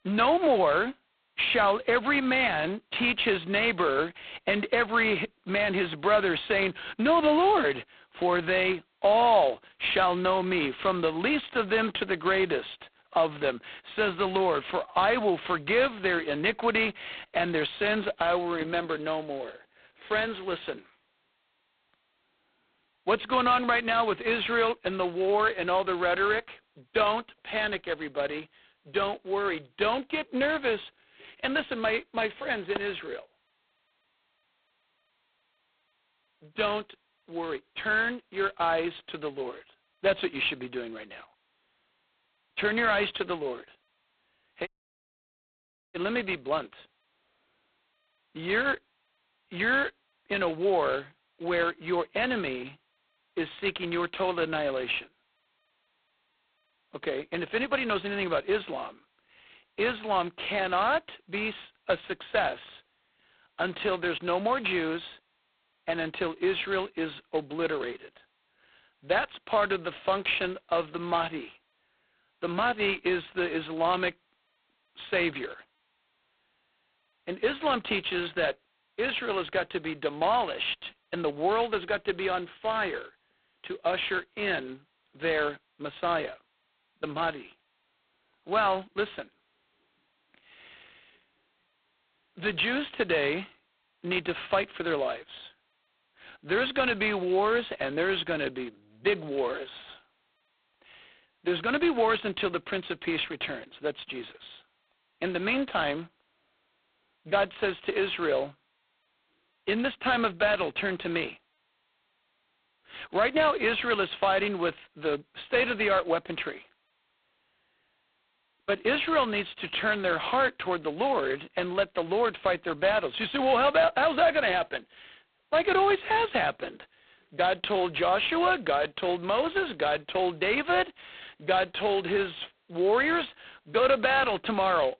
no more shall every man teach his neighbor and every man his brother saying know the lord for they all shall know me from the least of them to the greatest of them says the lord for i will forgive their iniquity and their sins i will remember no more friends listen what's going on right now with israel and the war and all the rhetoric don't panic everybody don't worry don't get nervous and listen my, my friends in israel don't worry turn your eyes to the lord that's what you should be doing right now turn your eyes to the lord hey let me be blunt you're you're in a war where your enemy is seeking your total annihilation okay and if anybody knows anything about islam islam cannot be a success until there's no more jews and until israel is obliterated that's part of the function of the Mahdi. The Mahdi is the Islamic Savior. And Islam teaches that Israel has got to be demolished and the world has got to be on fire to usher in their Messiah, the Mahdi. Well, listen the Jews today need to fight for their lives. There's going to be wars and there's going to be big wars. There's going to be wars until the Prince of Peace returns. That's Jesus. In the meantime, God says to Israel, In this time of battle, turn to me. Right now, Israel is fighting with the state of the art weaponry. But Israel needs to turn their heart toward the Lord and let the Lord fight their battles. You say, Well, how about, how's that going to happen? Like it always has happened. God told Joshua, God told Moses, God told David, God told his warriors, Go to battle tomorrow.